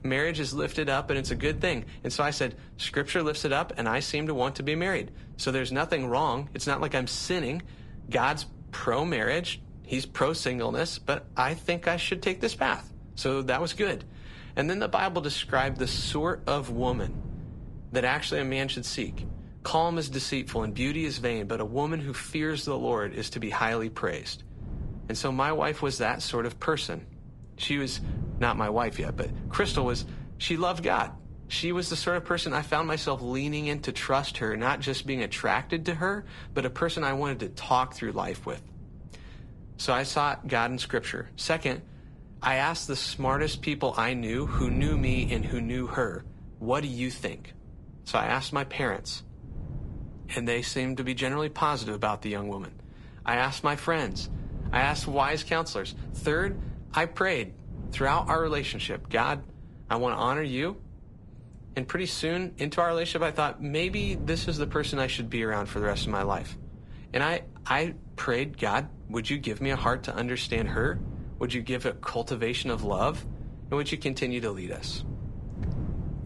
Marriage is lifted up and it's a good thing. And so I said, Scripture lifts it up and I seem to want to be married. So there's nothing wrong. It's not like I'm sinning. God's pro marriage, he's pro singleness, but I think I should take this path. So that was good. And then the Bible described the sort of woman that actually a man should seek. Calm is deceitful and beauty is vain, but a woman who fears the Lord is to be highly praised. And so, my wife was that sort of person. She was not my wife yet, but Crystal was, she loved God. She was the sort of person I found myself leaning in to trust her, not just being attracted to her, but a person I wanted to talk through life with. So, I sought God in scripture. Second, I asked the smartest people I knew who knew me and who knew her, What do you think? So, I asked my parents, and they seemed to be generally positive about the young woman. I asked my friends, I asked wise counselors. Third, I prayed throughout our relationship, God, I want to honor you. And pretty soon into our relationship, I thought maybe this is the person I should be around for the rest of my life. And I I prayed, God, would you give me a heart to understand her? Would you give a cultivation of love and would you continue to lead us?